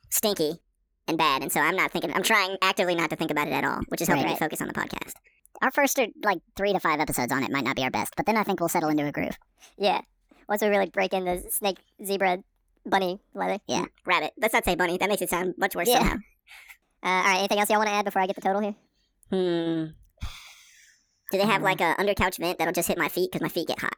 stinky and bad. And so I'm not thinking, I'm trying actively not to think about it at all, which is helping me right, right. focus on the podcast. Our first are like. 3 to 5 episodes on it might not be our best, but then I think we'll settle into a groove. Yeah. Once we really break in the snake zebra bunny leather. Yeah. Rabbit. Let's not say bunny. That makes it sound much worse yeah. somehow. Uh all right, anything else y'all want to add before I get the total here? Hmm. Do they have uh, like a under couch vent that'll just hit my feet cuz my feet get hot?